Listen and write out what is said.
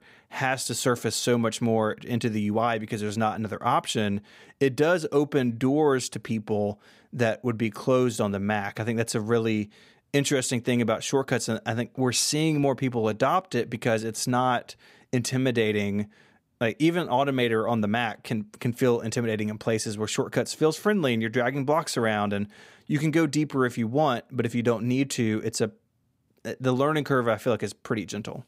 has to surface so much more into the UI because there's not another option. It does open doors to people that would be closed on the Mac. I think that's a really interesting thing about shortcuts, and I think we're seeing more people adopt it because it's not intimidating. Like even Automator on the Mac can can feel intimidating in places where shortcuts feels friendly, and you're dragging blocks around, and you can go deeper if you want, but if you don't need to, it's a the learning curve, I feel like, is pretty gentle.